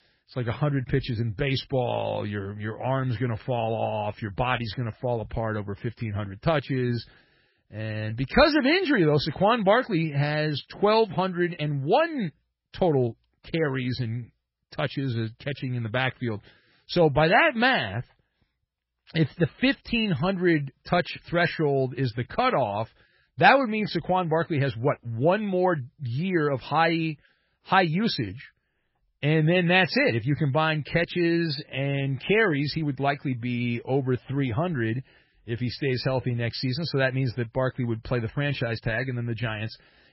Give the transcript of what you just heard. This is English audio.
It's like 100 pitches in baseball. Your, your arm's going to fall off, your body's going to fall apart over 1,500 touches. And because of injury, though Saquon Barkley has twelve hundred and one total carries and touches as catching in the backfield. So by that math, if the fifteen hundred touch threshold is the cutoff, that would mean Saquon Barkley has what one more year of high high usage, and then that's it. If you combine catches and carries, he would likely be over three hundred. If he stays healthy next season. So that means that Barkley would play the franchise tag, and then the Giants,